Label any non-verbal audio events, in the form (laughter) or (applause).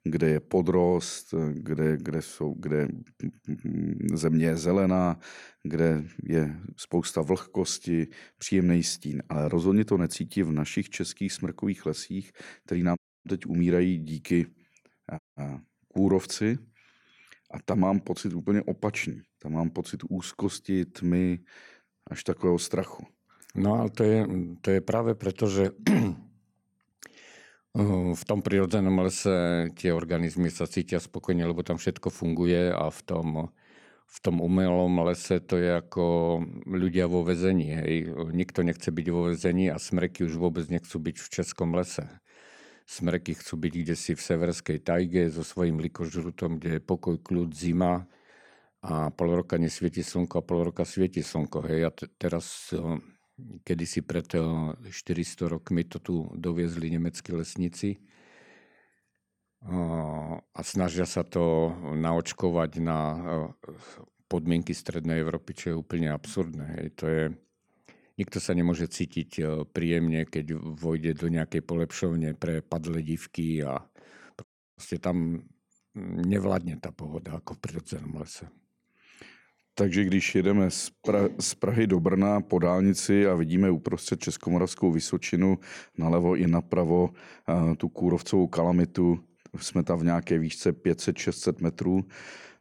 kde je podrost, kde, kde, jsou, kde země je zelená, kde je spousta vlhkosti, příjemný stín. Ale rozhodně to necítí v našich českých smrkových lesích, které nám teď umírají díky kůrovci. A tam mám pocit úplně opačný. Tam mám pocit úzkosti, tmy, až takého strachu. No ale to je, to je práve preto, že (kým) V tom prirodzenom lese tie organizmy sa cítia spokojne, lebo tam všetko funguje a v tom, v tom umelom lese to je ako ľudia vo vezení. Hej. Nikto nechce byť vo vezení a smreky už vôbec nechcú byť v českom lese. Smreky chcú byť si v severskej tajge so svojím likožrutom, kde je pokoj, kľud, zima a pol roka nesvieti slnko a pol roka svieti slnko. Ja teraz kedy si pred 400 rokmi to tu doviezli nemeckí lesníci a snažia sa to naočkovať na podmienky Strednej Európy, čo je úplne absurdné. To je... nikto sa nemôže cítiť príjemne, keď vojde do nejakej polepšovne pre padle divky a proste tam nevládne tá pohoda ako v prírodzenom lese. Takže když jedeme z, Prahy do Brna po dálnici a vidíme uprostřed Českomoravskou Vysočinu nalevo i napravo tu kůrovcovou kalamitu, jsme tam v nějaké výšce 500-600 metrů.